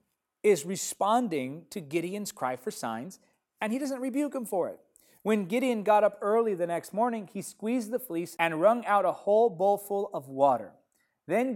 is responding to gideon's cry for signs and he doesn't rebuke him for it when gideon got up early the next morning he squeezed the fleece and wrung out a whole bowlful of water then